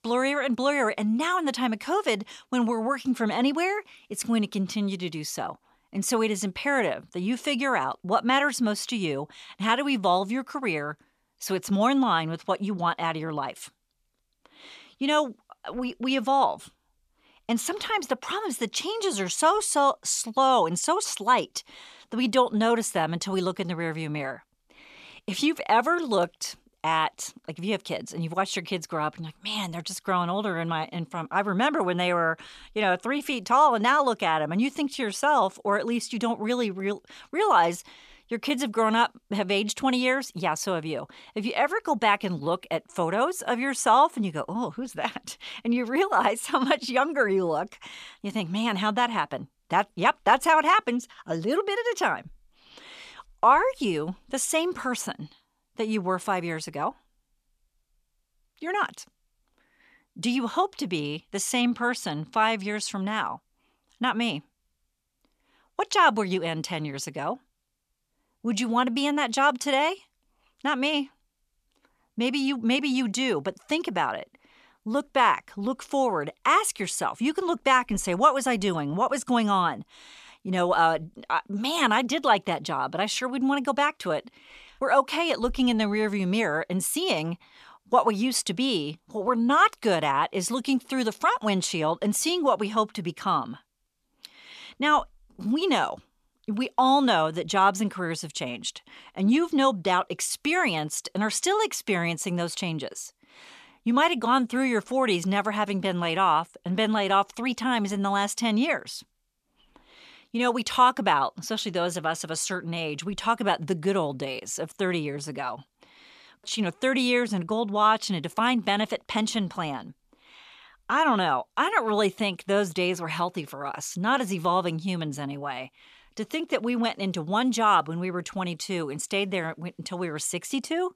blurrier and blurrier and now in the time of COVID when we're working from anywhere, it's going to continue to do so. And so it is imperative that you figure out what matters most to you and how to evolve your career so it's more in line with what you want out of your life. You know, we we evolve. And sometimes the problems the changes are so so slow and so slight that we don't notice them until we look in the rearview mirror. If you've ever looked at, like, if you have kids and you've watched your kids grow up, and you're like, man, they're just growing older. In my, in from, I remember when they were, you know, three feet tall, and now look at them, and you think to yourself, or at least you don't really re- realize, your kids have grown up, have aged twenty years. Yeah, so have you. If you ever go back and look at photos of yourself, and you go, oh, who's that? And you realize how much younger you look, you think, man, how'd that happen? That, yep, that's how it happens, a little bit at a time. Are you the same person that you were 5 years ago? You're not. Do you hope to be the same person 5 years from now? Not me. What job were you in 10 years ago? Would you want to be in that job today? Not me. Maybe you maybe you do, but think about it. Look back, look forward, ask yourself. You can look back and say, "What was I doing? What was going on?" You know, uh, man, I did like that job, but I sure wouldn't want to go back to it. We're okay at looking in the rearview mirror and seeing what we used to be. What we're not good at is looking through the front windshield and seeing what we hope to become. Now, we know, we all know that jobs and careers have changed, and you've no doubt experienced and are still experiencing those changes. You might have gone through your 40s never having been laid off, and been laid off three times in the last 10 years. You know, we talk about, especially those of us of a certain age, we talk about the good old days of 30 years ago. You know, 30 years and a gold watch and a defined benefit pension plan. I don't know. I don't really think those days were healthy for us, not as evolving humans anyway. To think that we went into one job when we were 22 and stayed there until we were 62?